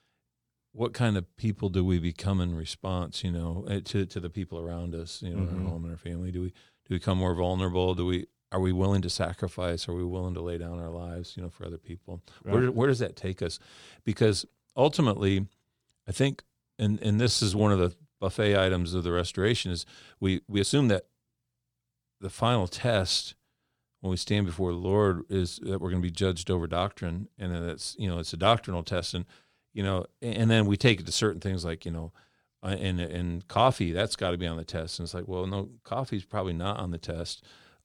what kind of people do we become in response you know to to the people around us you know mm-hmm. our home and our family do we do we become more vulnerable do we are we willing to sacrifice are we willing to lay down our lives you know for other people right. where where does that take us because ultimately I think and and this is one of the buffet items of the restoration is we we assume that the final test when we stand before the lord is that we're going to be judged over doctrine and that's you know it's a doctrinal test and you know and then we take it to certain things like you know and and coffee that's got to be on the test and it's like well no coffee's probably not on the test